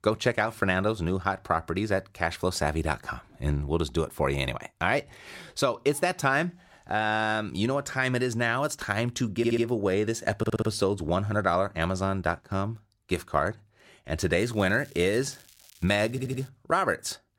go check out Fernando's new hot properties at cashflowsavvy.com and we'll just do it for you anyway. All right. So it's that time. Um, you know what time it is now? It's time to give away this episode's $100 Amazon.com gift card and today's winner is meg roberts